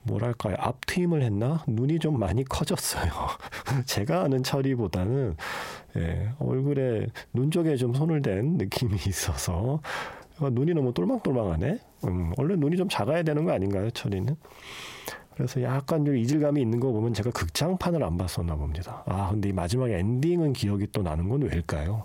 뭐랄까요. 앞트임을 했나? 눈이 좀 많이 커졌어요. 제가 아는 철이보다는. 예 네, 얼굴에 눈 쪽에 좀 손을 댄 느낌이 있어서 아, 눈이 너무 똘망똘망하네 음, 원래 눈이 좀 작아야 되는 거 아닌가요 철이는 그래서 약간 좀 이질감이 있는 거 보면 제가 극장판을 안 봤었나 봅니다 아 근데 이마지막 엔딩은 기억이 또 나는 건 왜일까요